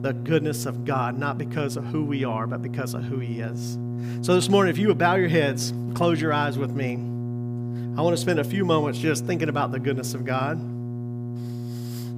the goodness of God, not because of who we are, but because of who he is. So this morning, if you would bow your heads, close your eyes with me, I want to spend a few moments just thinking about the goodness of God.